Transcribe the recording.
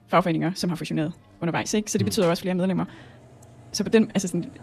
fagforeninger, som har fusioneret undervejs, ikke? Så det mm. betyder jo også flere medlemmer. Så på den, altså sådan,